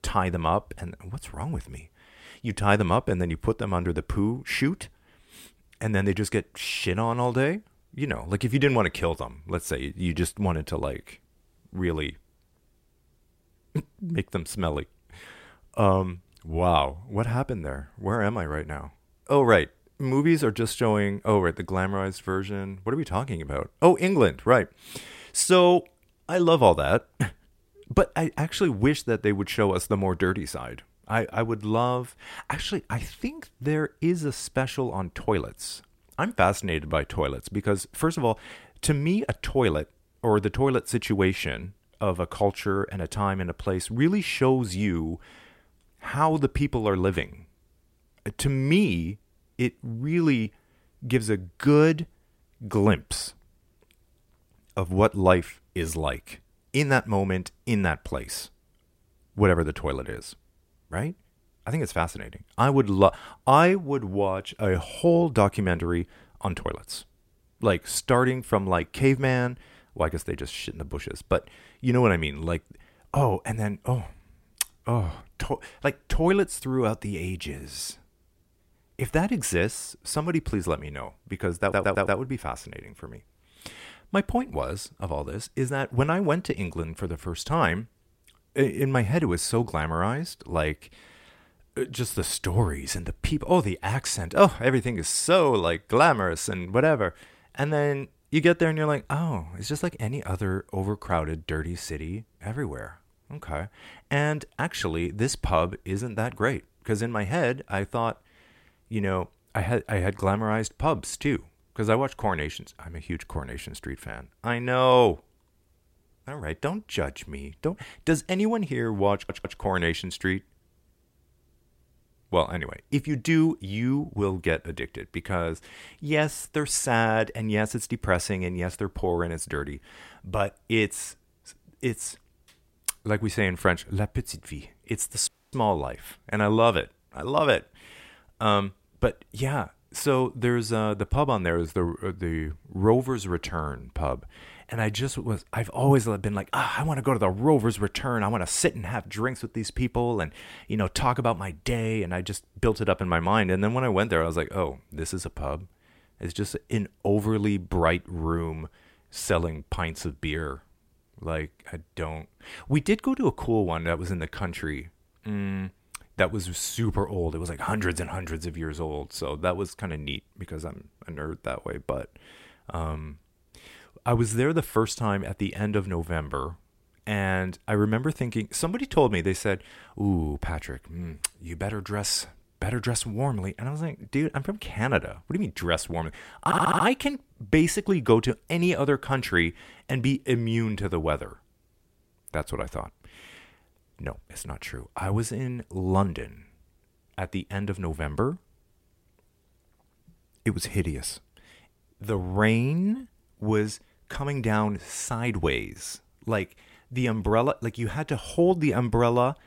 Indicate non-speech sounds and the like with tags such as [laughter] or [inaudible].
tie them up and what's wrong with me you tie them up and then you put them under the poo shoot and then they just get shit on all day you know like if you didn't want to kill them let's say you just wanted to like really [laughs] make them smelly um wow what happened there where am i right now oh right Movies are just showing, oh, right, the glamorized version. What are we talking about? Oh, England, right. So I love all that. But I actually wish that they would show us the more dirty side. I, I would love, actually, I think there is a special on toilets. I'm fascinated by toilets because, first of all, to me, a toilet or the toilet situation of a culture and a time and a place really shows you how the people are living. To me, it really gives a good glimpse of what life is like in that moment in that place whatever the toilet is right i think it's fascinating i would love i would watch a whole documentary on toilets like starting from like caveman well i guess they just shit in the bushes but you know what i mean like oh and then oh oh to- like toilets throughout the ages if that exists, somebody please let me know because that would be fascinating for me. My point was, of all this, is that when I went to England for the first time, in my head it was so glamorized, like just the stories and the people, oh the accent, oh everything is so like glamorous and whatever. And then you get there and you're like, "Oh, it's just like any other overcrowded, dirty city everywhere." Okay. And actually this pub isn't that great because in my head I thought you know i had I had glamorized pubs too, because I watch Coronations. I'm a huge coronation street fan. I know all right, don't judge me don't does anyone here watch Coronation Street? well, anyway, if you do, you will get addicted because yes, they're sad and yes, it's depressing, and yes, they're poor and it's dirty, but it's it's like we say in French la petite vie it's the small life, and I love it. I love it um. But yeah, so there's uh, the pub on there is the the Rover's Return pub, and I just was I've always been like oh, I want to go to the Rover's Return. I want to sit and have drinks with these people and you know talk about my day. And I just built it up in my mind. And then when I went there, I was like, oh, this is a pub. It's just an overly bright room selling pints of beer. Like I don't. We did go to a cool one that was in the country. Mm-hmm. That was super old. It was like hundreds and hundreds of years old. So that was kind of neat because I'm a nerd that way. But um, I was there the first time at the end of November, and I remember thinking somebody told me they said, "Ooh, Patrick, you better dress better dress warmly." And I was like, "Dude, I'm from Canada. What do you mean dress warmly? I can basically go to any other country and be immune to the weather." That's what I thought. No, it's not true. I was in London at the end of November. It was hideous. The rain was coming down sideways, like the umbrella, like you had to hold the umbrella